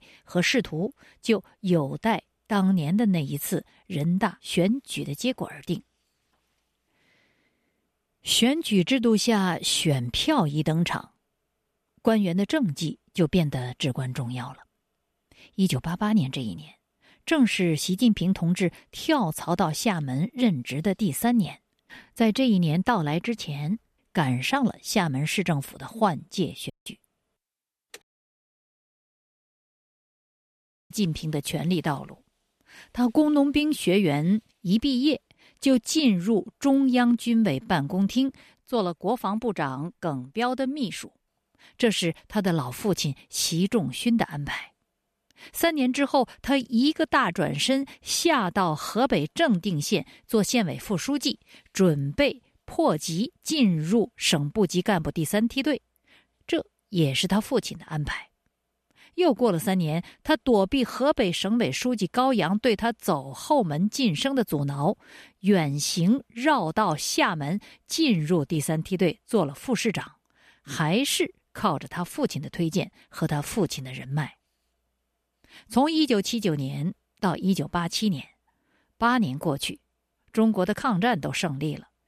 和仕途就有待当年的那一次人大选举的结果而定。选举制度下，选票一登场，官员的政绩就变得至关重要了。一九八八年这一年。正是习近平同志跳槽到厦门任职的第三年，在这一年到来之前，赶上了厦门市政府的换届选举。近平的权力道路：他工农兵学员一毕业，就进入中央军委办公厅，做了国防部长耿飚的秘书，这是他的老父亲习仲勋的安排。三年之后，他一个大转身，下到河北正定县做县委副书记，准备破级进入省部级干部第三梯队，这也是他父亲的安排。又过了三年，他躲避河北省委书记高阳对他走后门晋升的阻挠，远行绕道厦门，进入第三梯队，做了副市长，还是靠着他父亲的推荐和他父亲的人脉。从一九七九年到一九八七年，八年过去，中国的抗战都胜利了。